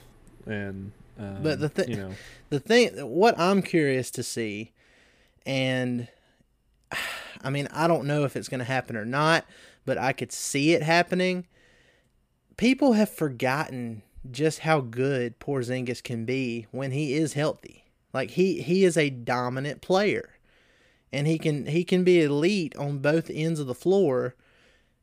and uh um, thi- you know the thing what i'm curious to see and i mean i don't know if it's going to happen or not but i could see it happening people have forgotten just how good poor Zingas can be when he is healthy like he he is a dominant player and he can he can be elite on both ends of the floor